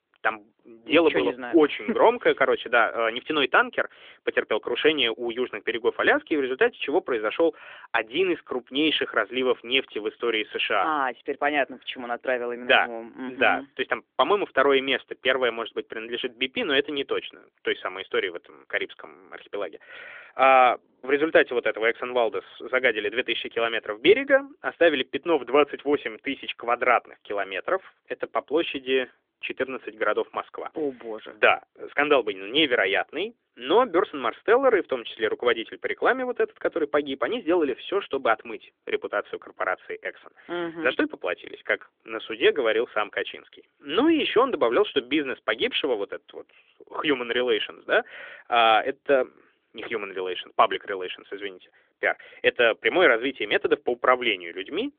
Там И дело было не знаю. очень громкое, короче, да. Нефтяной танкер потерпел крушение у южных берегов Аляски в результате чего произошел один из крупнейших разливов нефти в истории США. А теперь понятно, почему он отправил именно да, ему. У-у-у. Да, то есть там, по-моему, второе место, первое может быть принадлежит BP, но это не точно. Той самой истории в этом Карибском архипелаге. А, в результате вот этого Эксон Валдас загадили 2000 километров берега, оставили пятно в 28 тысяч квадратных километров. Это по площади. 14 городов Москва. О боже. Да, скандал бы невероятный, но Берсон Марстеллер и, в том числе, руководитель по рекламе вот этот, который погиб, они сделали все, чтобы отмыть репутацию корпорации Exxon. Mm-hmm. За что и поплатились, как на суде говорил сам Качинский. Ну и еще он добавлял, что бизнес погибшего, вот этот вот Human Relations, да, это не Human Relations, Public Relations, извините, PR, это прямое развитие методов по управлению людьми